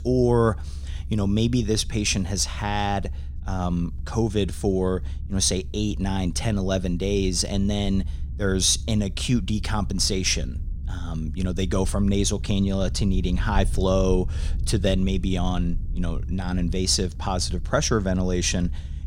or, you know, maybe this patient has had, um, COVID for, you know, say eight, nine, 10, 11 days, and then there's an acute decompensation. Um, you know they go from nasal cannula to needing high flow to then maybe on you know non-invasive positive pressure ventilation